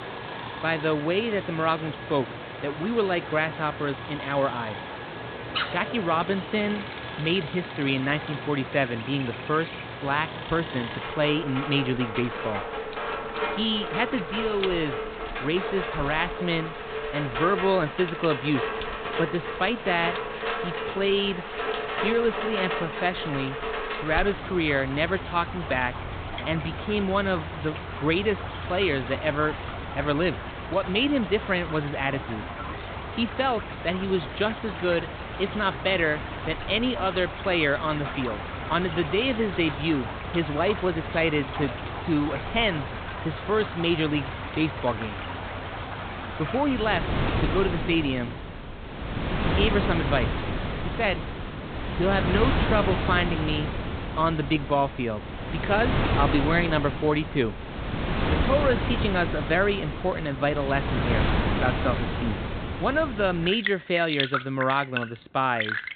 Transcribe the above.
by the way that the Maraglum spoke that we were like grasshoppers in our eyes? Jackie Robinson made history in 1947, being the first black person to play in Major League Baseball. He had to deal with racist harassment and verbal and physical abuse, but despite that, he played fearlessly and professionally. Throughout his career, never talking back, and became one of the greatest players that ever, ever lived. What made him different was his attitude. He felt that he was just as good, if not better, than any other player on the field. On the day of his debut, his wife was excited to to attend his first Major League Baseball game. Before he left to go to the stadium, he gave her some advice. He said, You'll have no trouble finding me. On the big ball field, because I'll be wearing number 42. The Torah is teaching us a very important and vital lesson here about self esteem. One of the major failures of the Maraglim, of the spies,